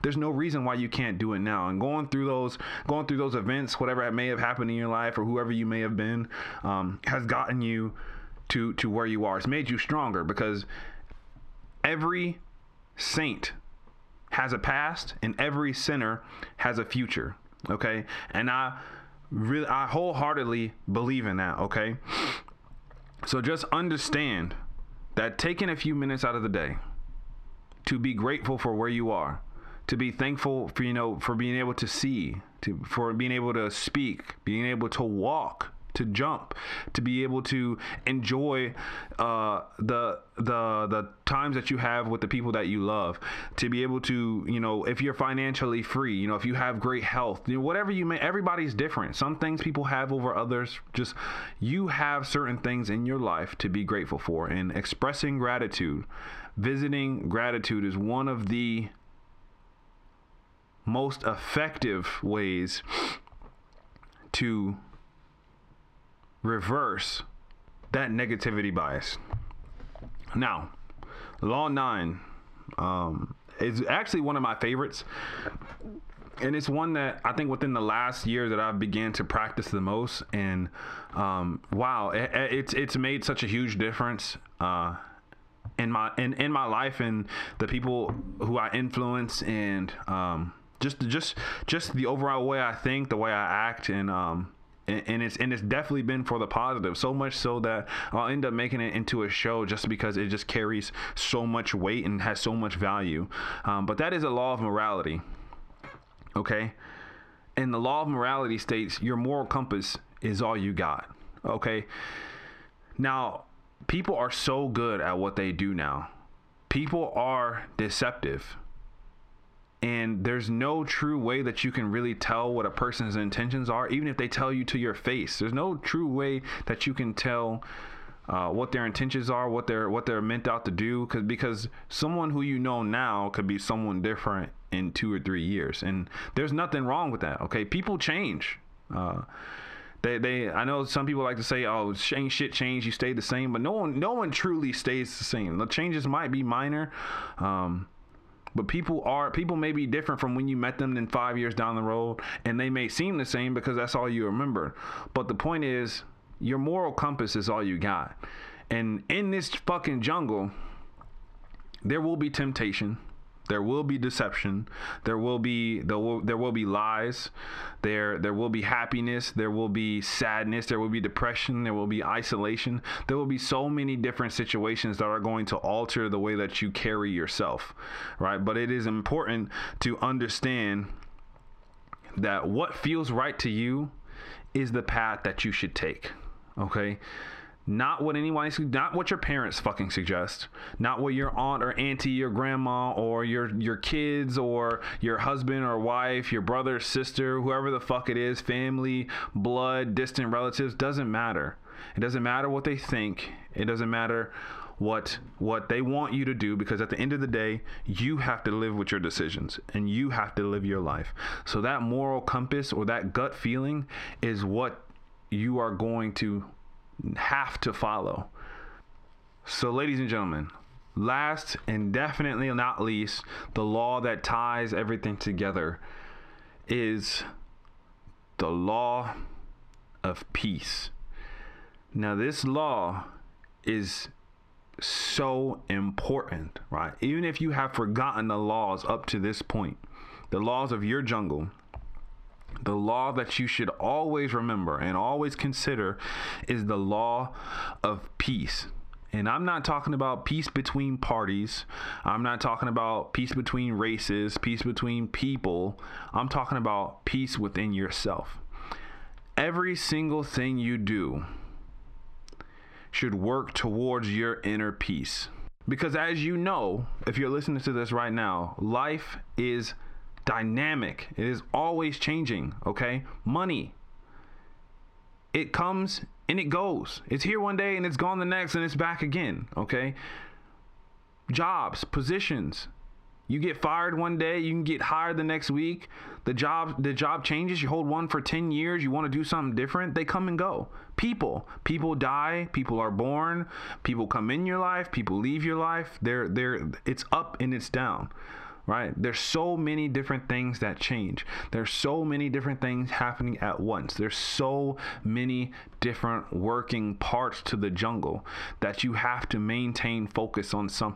there's no reason why you can't do it now. And going through those going through those events, whatever that may have happened in your life or whoever you may have been, um, has gotten you to to where you are. It's made you stronger because every saint has a past and every sinner has a future. Okay? And I Really, I wholeheartedly believe in that. Okay, so just understand that taking a few minutes out of the day to be grateful for where you are, to be thankful for you know for being able to see, to for being able to speak, being able to walk, to jump, to be able to enjoy uh, the the the times that you have with the people that you love. To be able to, you know, if you're financially free, you know, if you have great health, you know, whatever you may, everybody's different. Some things people have over others, just you have certain things in your life to be grateful for. And expressing gratitude, visiting gratitude is one of the most effective ways to reverse that negativity bias. Now, law nine, um, it's actually one of my favorites and it's one that i think within the last year that i've began to practice the most and um wow it it's, it's made such a huge difference uh in my in in my life and the people who i influence and um just just just the overall way i think the way i act and um and it's and it's definitely been for the positive so much so that i'll end up making it into a show just because it just carries so much weight and has so much value um, but that is a law of morality okay and the law of morality states your moral compass is all you got okay now people are so good at what they do now people are deceptive and there's no true way that you can really tell what a person's intentions are even if they tell you to your face. There's no true way that you can tell uh, what their intentions are, what they're what they're meant out to do cuz because someone who you know now could be someone different in 2 or 3 years. And there's nothing wrong with that, okay? People change. Uh they they I know some people like to say, "Oh, change sh- shit change, you stay the same." But no one no one truly stays the same. The changes might be minor. Um but people are people may be different from when you met them in 5 years down the road and they may seem the same because that's all you remember but the point is your moral compass is all you got and in this fucking jungle there will be temptation there will be deception there will be there will, there will be lies there there will be happiness there will be sadness there will be depression there will be isolation there will be so many different situations that are going to alter the way that you carry yourself Right, but it is important to understand that what feels right to you is the path that you should take. Okay. Not what anyone not what your parents fucking suggest. Not what your aunt or auntie, your grandma, or your your kids or your husband or wife, your brother, sister, whoever the fuck it is, family, blood, distant relatives, doesn't matter. It doesn't matter what they think. It doesn't matter what what they want you to do, because at the end of the day, you have to live with your decisions and you have to live your life. So, that moral compass or that gut feeling is what you are going to have to follow. So, ladies and gentlemen, last and definitely not least, the law that ties everything together is the law of peace. Now, this law is. So important, right? Even if you have forgotten the laws up to this point, the laws of your jungle, the law that you should always remember and always consider is the law of peace. And I'm not talking about peace between parties, I'm not talking about peace between races, peace between people. I'm talking about peace within yourself. Every single thing you do should work towards your inner peace. Because as you know, if you're listening to this right now, life is dynamic. It is always changing, okay? Money it comes and it goes. It's here one day and it's gone the next and it's back again, okay? Jobs, positions. You get fired one day, you can get hired the next week. The job the job changes. You hold one for 10 years, you want to do something different. They come and go. People people die, people are born, people come in your life, people leave your life. There there it's up and it's down. Right? There's so many different things that change. There's so many different things happening at once. There's so many different working parts to the jungle that you have to maintain focus on